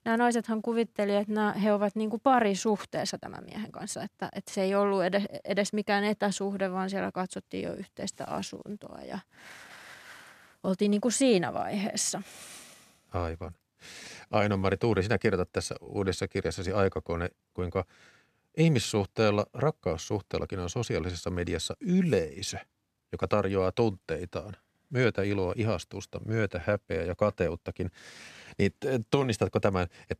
nämä naisethan kuvitteli, että nämä, he ovat niin parisuhteessa tämän miehen kanssa. Että, että se ei ollut edes, edes mikään etäsuhde, vaan siellä katsottiin jo yhteistä asuntoa ja oltiin niin kuin siinä vaiheessa. Aivan. Aino-Mari Tuuri, sinä kirjoitat tässä uudessa kirjassasi Aikakone, kuinka... Ihmissuhteella, rakkaussuhteellakin on sosiaalisessa mediassa yleisö, joka tarjoaa tunteitaan. Myötä iloa, ihastusta, myötä häpeä ja kateuttakin. Niin tunnistatko tämän,